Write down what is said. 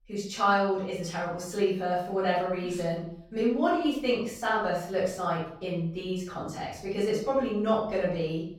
whose child is a terrible sleeper for whatever reason. I mean, what do you think Sabbath looks like in these contexts? Because it's probably not going to be